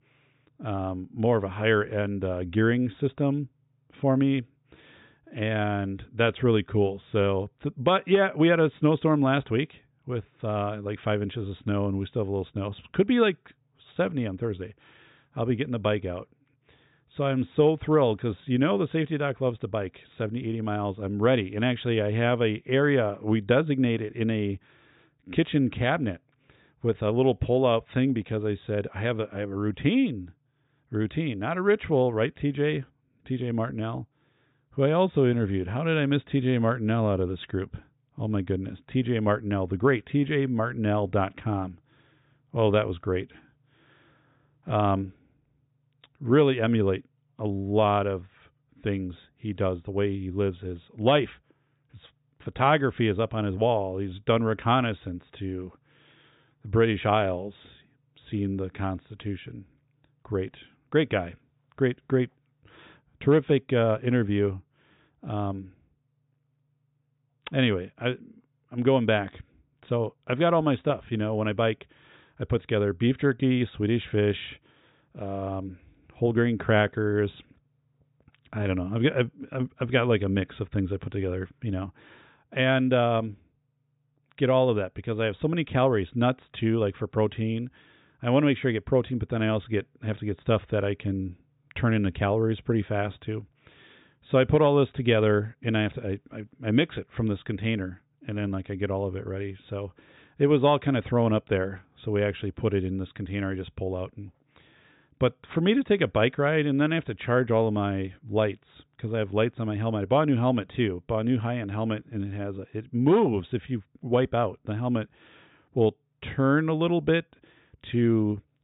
um, more of a higher end uh, gearing system for me. And that's really cool. So, th- but yeah, we had a snowstorm last week with uh like five inches of snow and we still have a little snow could be like 70 on thursday i'll be getting the bike out so i'm so thrilled because you know the safety doc loves to bike 70 80 miles i'm ready and actually i have a area we designate it in a kitchen cabinet with a little pull-out thing because i said i have a, i have a routine routine not a ritual right tj tj martinell who i also interviewed how did i miss tj martinell out of this group Oh my goodness. TJ Martinell the Great. TJ Martinell.com. Oh, that was great. Um, really emulate a lot of things he does, the way he lives his life. His photography is up on his wall. He's done reconnaissance to the British Isles, seen the Constitution. Great, great guy. Great, great, terrific uh interview. Um Anyway, I I'm going back. So, I've got all my stuff, you know, when I bike, I put together beef jerky, Swedish fish, um, whole grain crackers. I don't know. I've got I've, I've got like a mix of things I put together, you know. And um get all of that because I have so many calories, nuts too like for protein. I want to make sure I get protein, but then I also get I have to get stuff that I can turn into calories pretty fast, too so i put all this together and i have to I, I, I mix it from this container and then like i get all of it ready so it was all kind of thrown up there so we actually put it in this container i just pull out and, but for me to take a bike ride and then i have to charge all of my lights because i have lights on my helmet i bought a new helmet too I bought a new high-end helmet and it has a, it moves if you wipe out the helmet will turn a little bit to